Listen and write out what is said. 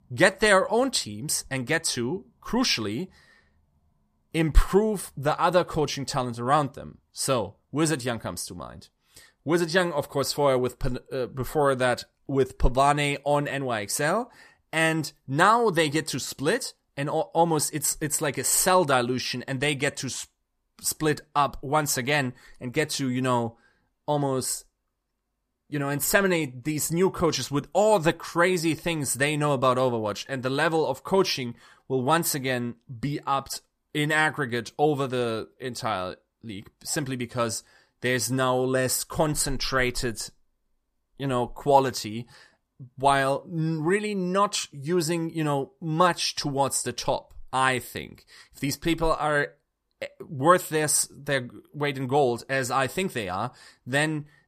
Get their own teams and get to crucially improve the other coaching talent around them. So, Wizard Young comes to mind. Wizard Young, of course, for with before that with Pavane on NYXL, and now they get to split and almost it's, it's like a cell dilution, and they get to sp- split up once again and get to, you know, almost. You know, inseminate these new coaches with all the crazy things they know about Overwatch, and the level of coaching will once again be upped in aggregate over the entire league simply because there's no less concentrated, you know, quality, while really not using you know much towards the top. I think if these people are worth this their weight in gold as I think they are, then.